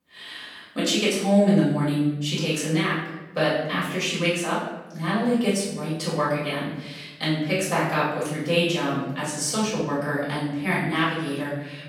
When she gets home in the morning, she takes a nap. But after she wakes up, Natalie gets right to work again and picks back up with her day job as a social worker and parent navigator